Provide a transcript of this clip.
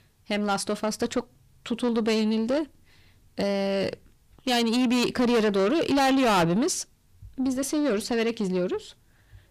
Hem Last of Us'ta çok tutuldu, beğenildi. Ee, yani iyi bir kariyere doğru ilerliyor abimiz. Biz de seviyoruz, severek izliyoruz.